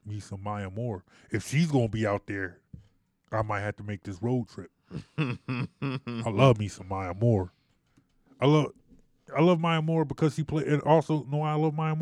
Misa Maya Moore. If she's gonna be out there, I might have to make this road trip. I love Misa Maya Moore. I love I love Maya Moore because she play, and also no I love Maya